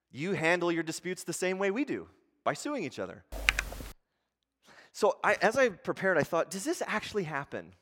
you handle your disputes the same way we do by suing each other so I, as i prepared i thought does this actually happen